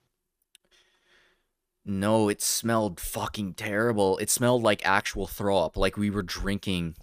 No, it smelled fucking terrible. It smelled like actual throw up. Like we were drinking